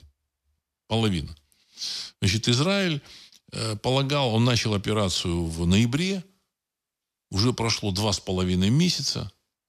Половина. Значит, Израиль э, полагал, он начал операцию в ноябре, уже прошло два с половиной месяца,